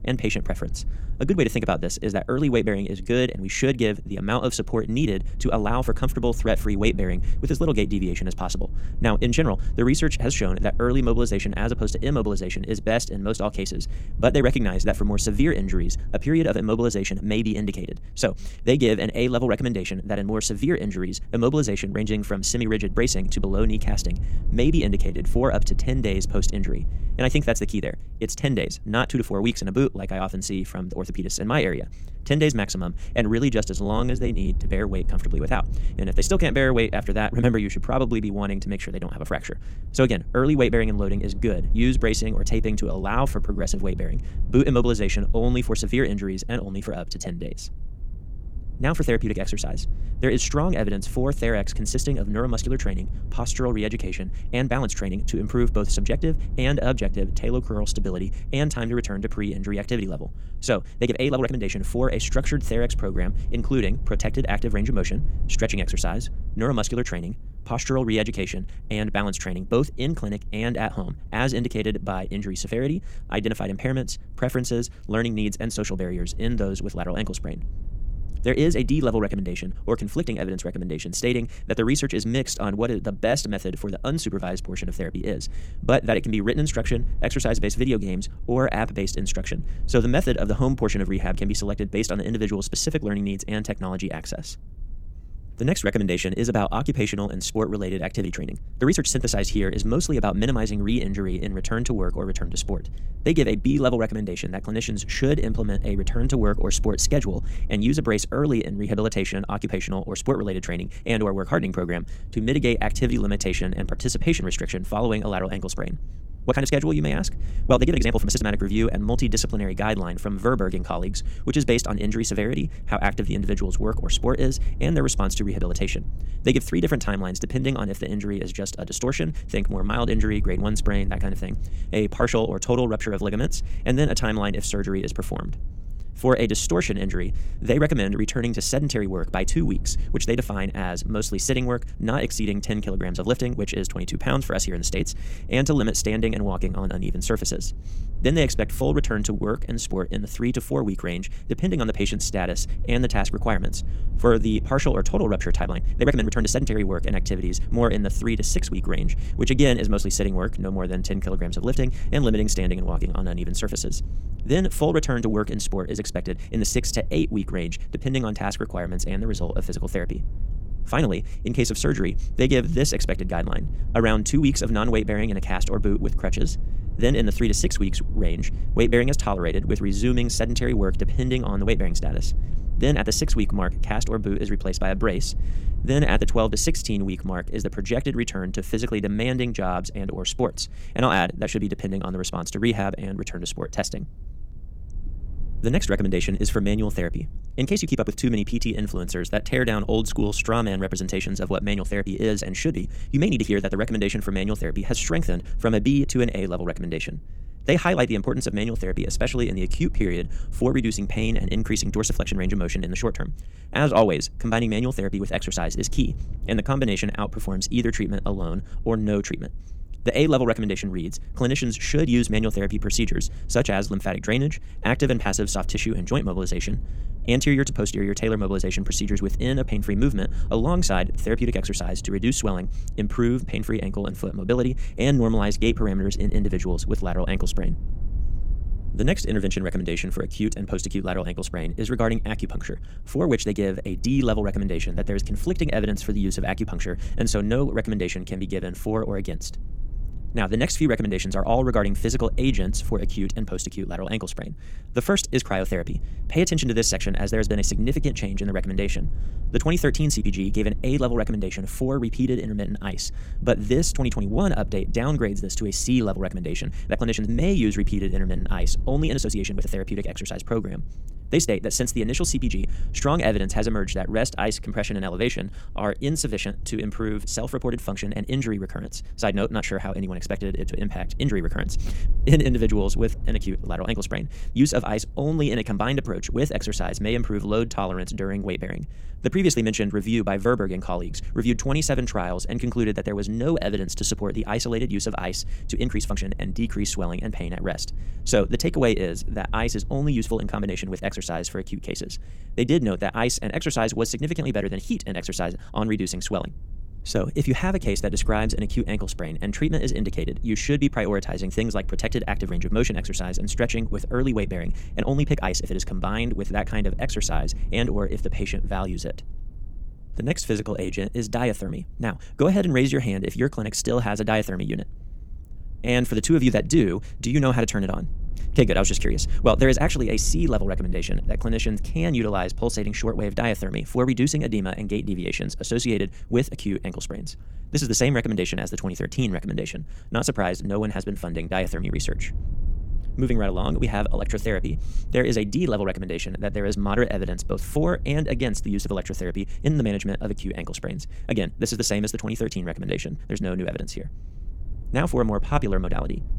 and patient preference. A good way to think about this is that early weight bearing is good and we should give the amount of support needed to allow for comfortable, threat free weight bearing with as little gait deviation as possible. Now, in general, the research has shown that early mobilization as opposed to immobilization is best in most all cases, but they recognize that for more severe injuries, a period of immobilization may be indicated. So, they give an A level recommendation that in more severe injuries, immobilization ranging from semi rigid bracing to below knee casting may be indicated for up to 10 days post injury. And I think that's the key there. It's 10 days, not two to four weeks in a boot like I often see from the orthopedists in my area. 10 days maximum, and really just as long as they need to bear weight comfortably without. And if they still can't bear weight after that, remember you should probably be wanting to make sure they don't have a fracture. So again, early weight bearing and loading is good. Use bracing or taping to allow for progressive weight bearing. Boot immobilization only for severe injuries and only for up to 10 days. Now for therapeutic exercise. There is strong evidence for TheraX consisting of neuromuscular training, postural re-education, and balance training to improve both subjective and objective talocrural stability and time to return to pre-injury activity level. So, they give a level recommendation for a structured TherEx program including protected active range of motion, stretching exercise, neuromuscular training, postural reeducation and balance training both in clinic and at home as indicated by injury severity, identified impairments, preferences, learning needs and social barriers in those with lateral ankle sprain. There is a D level recommendation or conflicting evidence recommendation stating that the research is mixed on what the best method for the unsupervised portion of therapy is, but that it can be written instruction, exercise based video games, or app based instruction. So the method of the home portion of rehab can be selected based on the individual's specific learning needs and technology access. The next recommendation is about occupational and sport related activity training. The research synthesized here is mostly about minimizing re-injury in return to work or return to sport. They give a B level recommendation that clinicians should implement a return to work or sport schedule and use a brace early in rehabilitation, occupational or sport related training and/or work hardening program to mitigate activity limitation and participation restriction following a lateral ankle sprain. What kind of schedule you may ask? Well, they give an example from a systematic review and multidisciplinary guideline from Verburg and colleagues which is based on injury severity, how active the individual's work or sport is, and their response to rehabilitation. They give three different timelines depending on if the injury is just a distortion, think more mild injury, grade one sprain, that kind of thing, a partial or total rupture of ligaments, and then a timeline if surgery is performed. For a distortion injury, they recommend returning to sedentary work by two weeks, which they define as mostly sitting work, not exceeding 10 kilograms of lifting, which is 22 pounds for us here in the States, and to limit standing and walking on uneven surfaces. Then they expect full return to work and sport in the three to four week range, depending on the patient's status and the task requirements. For the partial or total rupture timeline, They recommend return to sedentary work and activities more in the three to six week range, which again is mostly sitting work, no more than 10 kilograms of lifting, and limiting standing and walking on uneven surfaces. Then, full return to work and sport is expected in the six to eight week range, depending on task requirements and the result of physical therapy. Finally, in case of surgery, they give this expected guideline. Around two weeks of non weight bearing in a cast or boot with crutches. Then, in the three to six weeks range, weight bearing is tolerated with resuming sedentary work depending on the weight bearing status. Then, at the six week mark, cast or boot is replaced by a brace. Then, at the 12 to 16 week mark, is the projected return to physically demanding jobs and/or sports, and I'll add that should be depending on the response to rehab and return to sport testing. The next recommendation is for manual therapy. In case you keep up with too many PT influencers that tear down old school straw man representations of what manual therapy is and should be. You may need to hear that the recommendation for manual therapy has strengthened from a B to an A level recommendation. They highlight the importance of manual therapy, especially in the acute period, for reducing pain and increasing dorsiflexion range of motion in the short term. As always, combining manual therapy with exercise is key, and the combination outperforms either treatment alone or no treatment. The A level recommendation reads Clinicians should use manual therapy procedures such as lymphatic drainage, active and passive soft tissue and joint mobilization, anterior to posterior tailor mobilization procedures within a pain free movement alongside therapeutic exercise to reduce swelling, improve pain free ankle and foot mobility, and normalize gait parameters in individuals with lateral ankle sprain. The next intervention recommendation for acute and post acute lateral ankle sprain is regarding acupuncture, for which they give a D level recommendation that there is conflicting evidence for the use of acupuncture, and so no recommendation can be given for or against. Now, the next few recommendations are all regarding physical agents for acute and post acute lateral ankle sprain. The first is cryotherapy. Pay attention to this section as there has been a significant change in the recommendation. The 2013 CPG gave an A level recommendation for repeated intermittent ICE, but this 2021 update downgrades this to a C level recommendation that clinicians may use repeated intermittent ICE only in association with a therapeutic exercise program. They state that since the initial CPG, Strong evidence has emerged that rest, ice, compression, and elevation are insufficient to improve self reported function and injury recurrence. Side note not sure how anyone expected it to impact injury recurrence in individuals with an acute lateral ankle sprain. Use of ice only in a combined approach with exercise may improve load tolerance during weight bearing. The previously mentioned review by Verberg and colleagues reviewed 27 trials and concluded that there was no evidence to support the isolated use of ice to increase function and decrease swelling and pain at rest. So, the takeaway is that ice is only useful in combination with exercise for acute cases. They did note that ice and exercise was significantly better than heat and exercise on reducing swelling. So, if you have a case that describes an acute ankle sprain and treatment is indicated, you should be prioritizing things like protected active range of motion exercise and stretching with early weight bearing and only pick ice if it is combined with that kind of exercise and or if the patient values it. The next physical agent is diathermy. Now, go ahead and raise your hand if your clinic still has a diathermy unit. And for the two of you that do, do you know how to turn it on? Okay, good. I was just curious. Well, there is actually a C level recommendation that clinicians can utilize pulsating shortwave diathermy for reducing edema and gait deviations associated with acute ankle sprains. This is the same recommendation as the 2013 recommendation. Not surprised, no one has been funding diathermy research. Moving right along, we have electrotherapy. There is a D level recommendation that there is moderate evidence both for and against the use of electrotherapy in the management of acute ankle sprains. Again, this is the same as the 2013 recommendation. There's no new evidence here. Now for a more popular modality